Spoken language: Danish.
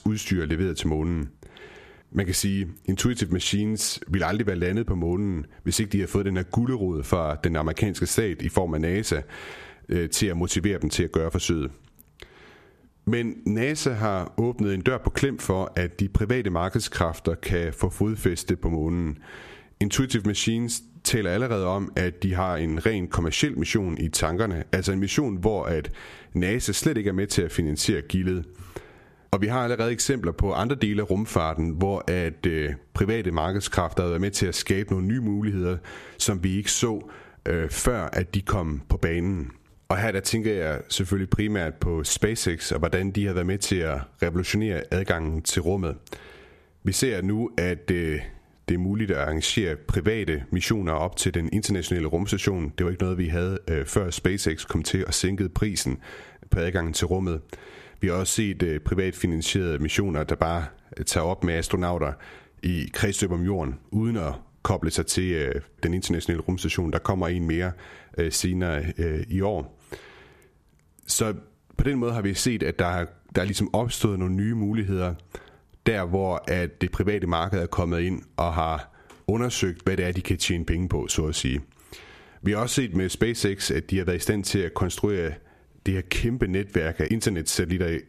udstyr leveret til månen. Man kan sige, at Intuitive Machines ville aldrig være landet på månen, hvis ikke de har fået den her gulderud fra den amerikanske stat i form af NASA til at motivere dem til at gøre forsøget. Men NASA har åbnet en dør på klem for at de private markedskræfter kan få fodfæste på månen. Intuitive Machines taler allerede om at de har en ren kommersiel mission i tankerne, altså en mission hvor at NASA slet ikke er med til at finansiere gildet. Og vi har allerede eksempler på andre dele af rumfarten, hvor at private markedskræfter er med til at skabe nogle nye muligheder, som vi ikke så før at de kom på banen. Og her der tænker jeg selvfølgelig primært på SpaceX og hvordan de har været med til at revolutionere adgangen til rummet. Vi ser nu, at det er muligt at arrangere private missioner op til den internationale rumstation. Det var ikke noget, vi havde før SpaceX kom til at sænke prisen på adgangen til rummet. Vi har også set privatfinansierede missioner, der bare tager op med astronauter i kredsløb om jorden, uden at koble sig til den internationale rumstation. Der kommer en mere senere i år. Så på den måde har vi set, at der, der er, der ligesom opstået nogle nye muligheder, der hvor at det private marked er kommet ind og har undersøgt, hvad det er, de kan tjene penge på, så at sige. Vi har også set med SpaceX, at de har været i stand til at konstruere det her kæmpe netværk af internetsatellitter